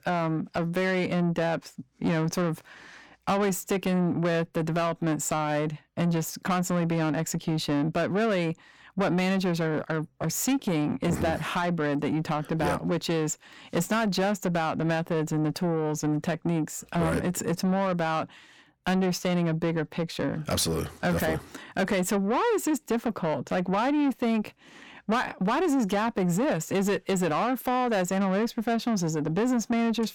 um, a very in depth. You know, sort of always sticking with the development side and just constantly be on execution but really what managers are are are seeking is mm-hmm. that hybrid that you talked about yeah. which is it's not just about the methods and the tools and the techniques um, right. it's it's more about understanding a bigger picture absolutely okay Definitely. okay so why is this difficult like why do you think why, why? does this gap exist? Is it is it our fault as analytics professionals? Is it the business manager's